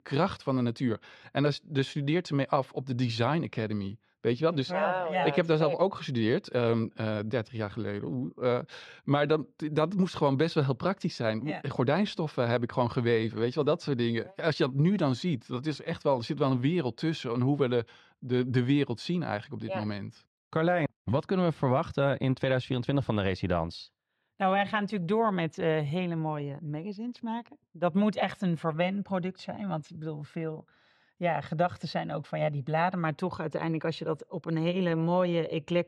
kracht van de natuur. En daar studeert ze mee af op de Design Academy. Weet je wel? Dus ja, ja, Ik heb daar zelf weet. ook gestudeerd, um, uh, 30 jaar geleden. Uh, maar dan, dat moest gewoon best wel heel praktisch zijn. Yeah. Gordijnstoffen heb ik gewoon geweven. Weet je wel, dat soort dingen. Als je dat nu dan ziet, dat is echt wel, er zit er wel een wereld tussen. En hoe we de, de, de wereld zien eigenlijk op dit yeah. moment. Carlijn, wat kunnen we verwachten in 2024 van de Residence? Nou, wij gaan natuurlijk door met uh, hele mooie magazines maken. Dat moet echt een verwen product zijn. Want ik bedoel, veel... Ja, gedachten zijn ook van ja, die bladen. Maar toch, uiteindelijk, als je dat op een hele mooie,